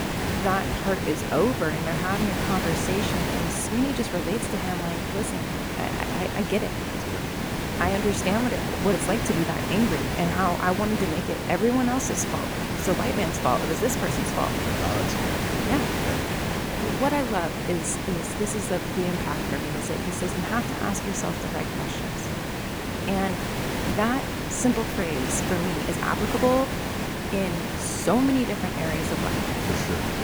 that part is over and they're having a conversation and Sweeney just relates to him like, listen, I I, I get it. Yeah. I, mean, I understand what it what it's like to be that angry and yeah. how I wanted to make it everyone else's fault. Yeah. It's a white man's fault. It was this person's fault. God's fault. Yeah. Yeah. But what I love is is this is the, the impact for me is that he says you have to ask yourself the right questions. Yeah. And that simple phrase for me is applicable in so many different areas of life for sure